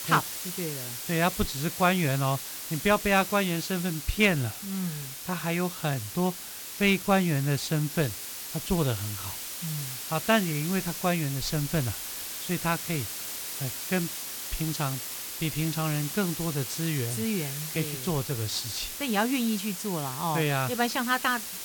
的一一的，top 就对了。对，他不只是官员哦，你不要被他官员身份骗了。嗯，他还有很多非官员的身份，他做的很好。嗯，好、啊，但也因为他官员的身份啊，所以他可以很、呃、跟平常比平常人更多的资源，资源可以去做这个事情。但也要愿意去做了哦。对啊，要不然像他大。